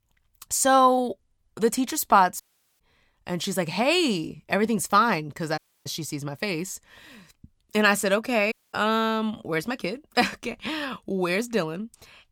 so the teacher spots and she's like, "hey, everything's fine" cuz guess she sees my face. and i said, "okay, um where's my kid?" okay. "where's dylan?"